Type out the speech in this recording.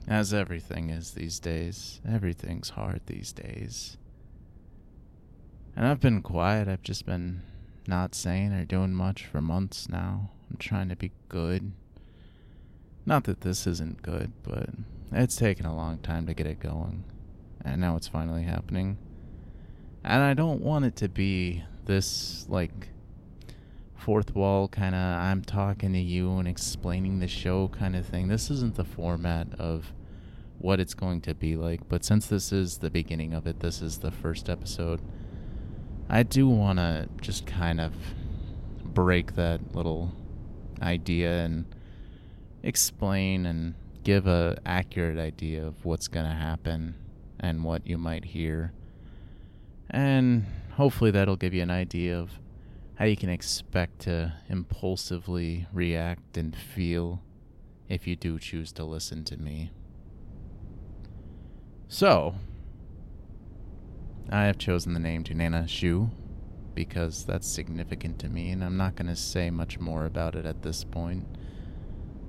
As everything is these days, everything's hard these days. And I've been quiet. I've just been not saying or doing much for months now. I'm trying to be good. Not that this isn't good, but it's taken a long time to get it going. And now it's finally happening. And I don't want it to be this, like, fourth wall kind of I'm talking to you and explaining the show kind of thing. This isn't the format of what it's going to be like but since this is the beginning of it this is the first episode i do want to just kind of break that little idea and explain and give a accurate idea of what's going to happen and what you might hear and hopefully that'll give you an idea of how you can expect to impulsively react and feel if you do choose to listen to me so I have chosen the name Toonana Shoe because that's significant to me and I'm not gonna say much more about it at this point.